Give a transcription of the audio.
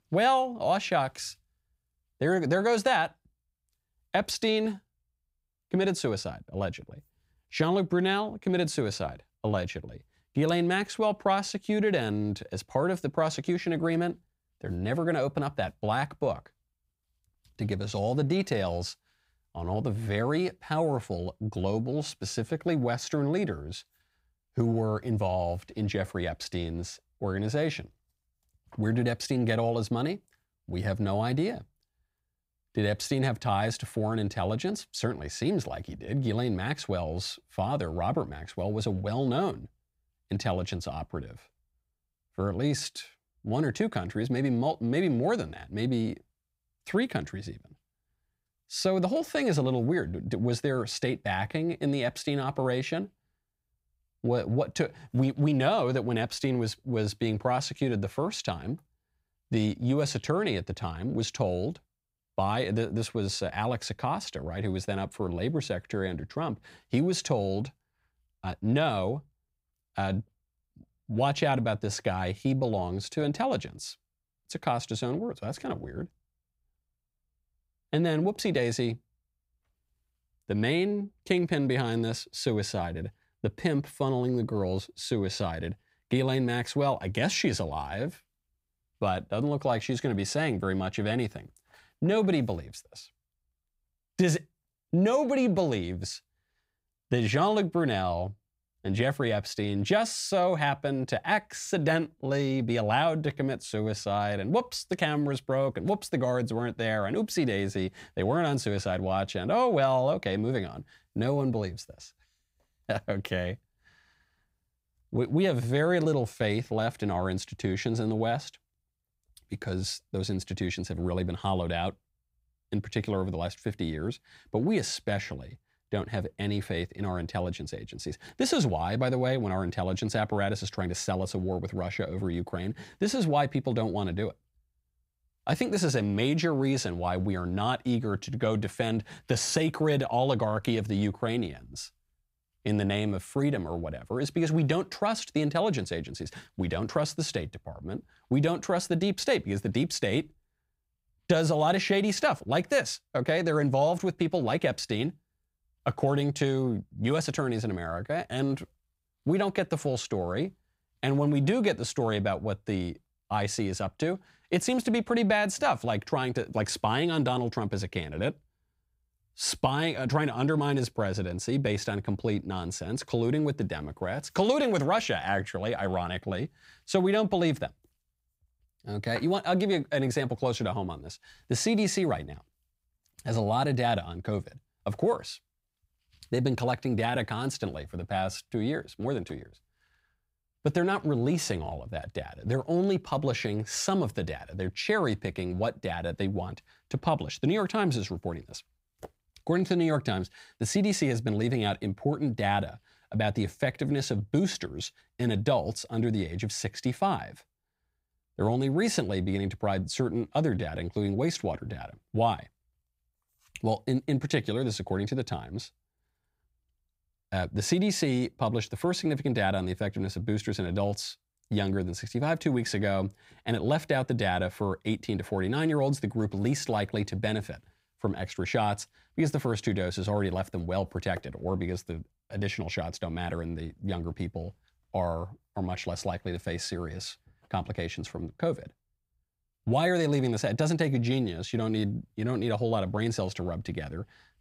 well, oh shucks, there, there goes that. Epstein committed suicide, allegedly. Jean Luc Brunel committed suicide, allegedly. Ghislaine Maxwell prosecuted, and as part of the prosecution agreement, they're never going to open up that black book to give us all the details. On all the very powerful global, specifically Western leaders, who were involved in Jeffrey Epstein's organization. Where did Epstein get all his money? We have no idea. Did Epstein have ties to foreign intelligence? Certainly seems like he did. Ghislaine Maxwell's father, Robert Maxwell, was a well-known intelligence operative for at least one or two countries. Maybe maybe more than that. Maybe three countries even. So the whole thing is a little weird. Was there state backing in the Epstein operation? What? what to, we, we know that when Epstein was, was being prosecuted the first time, the U.S. attorney at the time was told by the, this was Alex Acosta, right, who was then up for labor secretary under Trump. He was told, uh, no, uh, watch out about this guy. He belongs to intelligence. It's Acosta's own words. So that's kind of weird. And then, whoopsie daisy. The main kingpin behind this suicided. The pimp funneling the girls suicided. Ghislaine Maxwell. I guess she's alive, but doesn't look like she's going to be saying very much of anything. Nobody believes this. Does it, nobody believes that Jean Luc Brunel? and jeffrey epstein just so happened to accidentally be allowed to commit suicide and whoops the cameras broke and whoops the guards weren't there and oopsie-daisy they weren't on suicide watch and oh well okay moving on no one believes this okay we, we have very little faith left in our institutions in the west because those institutions have really been hollowed out in particular over the last 50 years but we especially don't have any faith in our intelligence agencies this is why by the way when our intelligence apparatus is trying to sell us a war with russia over ukraine this is why people don't want to do it i think this is a major reason why we are not eager to go defend the sacred oligarchy of the ukrainians in the name of freedom or whatever is because we don't trust the intelligence agencies we don't trust the state department we don't trust the deep state because the deep state does a lot of shady stuff like this okay they're involved with people like epstein According to US attorneys in America, and we don't get the full story. And when we do get the story about what the IC is up to, it seems to be pretty bad stuff, like trying to, like spying on Donald Trump as a candidate, spying, uh, trying to undermine his presidency based on complete nonsense, colluding with the Democrats, colluding with Russia, actually, ironically. So we don't believe them. Okay. You want, I'll give you an example closer to home on this. The CDC right now has a lot of data on COVID. Of course. They've been collecting data constantly for the past two years, more than two years. But they're not releasing all of that data. They're only publishing some of the data. They're cherry picking what data they want to publish. The New York Times is reporting this. According to the New York Times, the CDC has been leaving out important data about the effectiveness of boosters in adults under the age of 65. They're only recently beginning to provide certain other data, including wastewater data. Why? Well, in, in particular, this is according to the Times, uh, the CDC published the first significant data on the effectiveness of boosters in adults younger than 65 two weeks ago, and it left out the data for 18 to 49 year olds, the group least likely to benefit from extra shots, because the first two doses already left them well protected, or because the additional shots don't matter and the younger people are, are much less likely to face serious complications from COVID. Why are they leaving this out? It doesn't take a genius. You don't need, you don't need a whole lot of brain cells to rub together